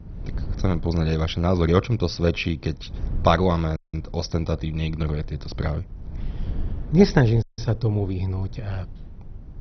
tak chceme poznať aj vaše názory. O čom to svedčí, keď parlament ostentatívne ignoruje tieto správy? Nesnažím sa tomu vyhnúť.